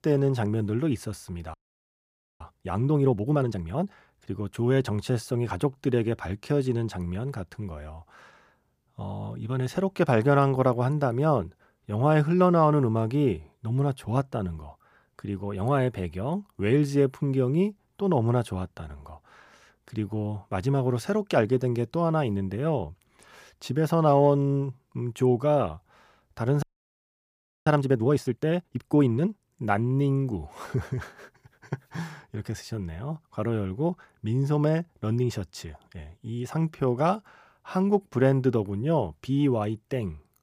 장면들도 있었습니다. 양동이로 모금하는 장면, 그리고 조의 정체성이 가족들에게 밝혀지는 장면 같은 거요. 어, 이번에 새롭게 발견한 거라고 한다면 영화에 흘러나오는 음악이 너무나 좋았다는 거, 그리고 영화의 배경, 웨일즈의 풍경이 또 너무나 좋았다는 거, 그리고 마지막으로 새롭게 알게 된게또 하나 있는데요. 집에서 나온 조가 다른 사람 집에 누워있을 때 입고 있는 난닝구. 이렇게 쓰셨네요. 괄호 열고 민소매 러닝셔츠이 예, 상표가 한국 브랜드더군요. BY땡.